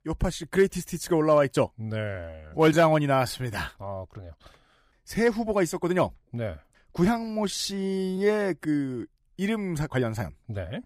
요파시 그레이티 스티치가 올라와 있죠. 네. 월장원이 나왔습니다. 아, 그러네요. 새 후보가 있었거든요. 네. 구향모 씨의 그 이름 관련 사연. 네.